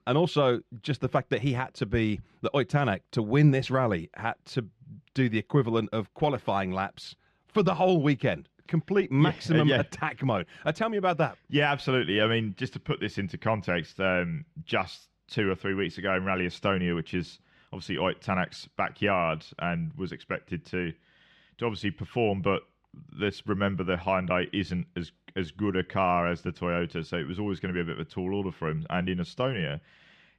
and also just the fact that he had to be the Oitanek to win this rally had to do the equivalent of qualifying laps for the whole weekend. Complete maximum yeah, yeah. attack mode. Uh, tell me about that. Yeah, absolutely. I mean, just to put this into context, um, just two or three weeks ago in Rally Estonia, which is obviously Oit Tanak's backyard, and was expected to to obviously perform. But this, remember, the Hyundai isn't as, as good a car as the Toyota, so it was always going to be a bit of a tall order for him. And in Estonia,